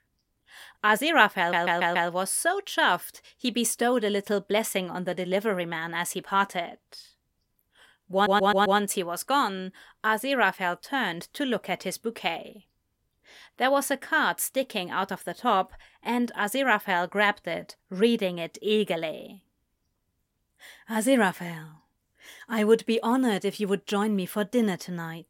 asiraphale was so chuffed he bestowed a little blessing on the delivery man as he parted once he was gone Azirafel turned to look at his bouquet there was a card sticking out of the top, and Aziraphale grabbed it, reading it eagerly. Aziraphale, I would be honored if you would join me for dinner